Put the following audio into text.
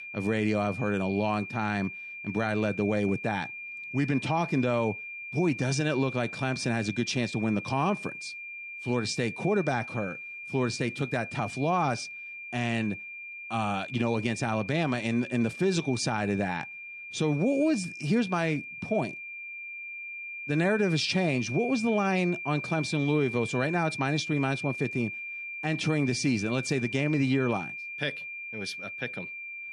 of radio I've heard in a long time, and Brad led the way with that. We've been talking though, boy, doesn't it look like Clemson has a good chance to win the conference? Florida State quarterback hurt. Florida State took that tough loss and uh you know against Alabama and and the physical side of that so what was here's my point the narrative has changed what was the line on Clemson Louisville so right now it's minus 3 minus 115 entering the season let's say the game of the year lines pick it was a pickem